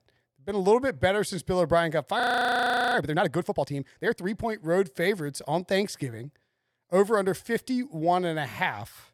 been a little bit better since bill o'brien got fired but they're not a good football team they're three point road favorites on thanksgiving over under 51 and a half